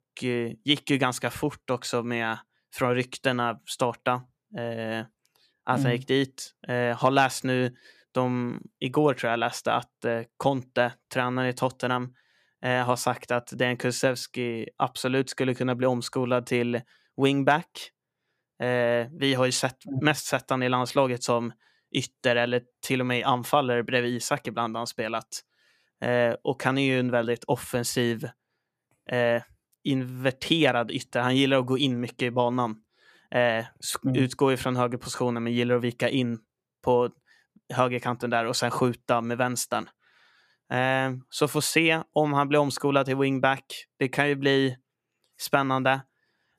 eh, gick ju ganska fort också med, från ryktena, starta. Eh, alltså han mm. gick dit. Eh, har läst nu, de, igår tror jag läste att Konte, eh, tränaren i Tottenham, eh, har sagt att den absolut skulle kunna bli omskolad till wingback. Eh, vi har ju sett, mest sett honom i landslaget som ytter eller till och med anfaller bredvid Isak ibland har han spelat. Eh, och han är ju en väldigt offensiv Eh, inverterad ytter. Han gillar att gå in mycket i banan. Eh, sk- mm. Utgår från positionen, men gillar att vika in på högerkanten där och sen skjuta med vänstern. Eh, så får se om han blir omskolad till wingback. Det kan ju bli spännande.